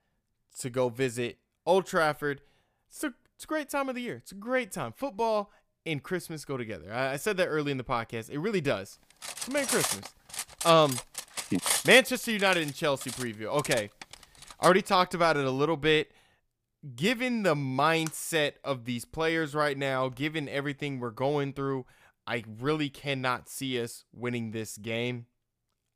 to go visit Old Trafford. It's a, it's a great time of the year. It's a great time. Football and Christmas go together. I, I said that early in the podcast. It really does. So merry Christmas, um, Manchester United and Chelsea preview. Okay, I already talked about it a little bit. Given the mindset of these players right now, given everything we're going through, I really cannot see us winning this game.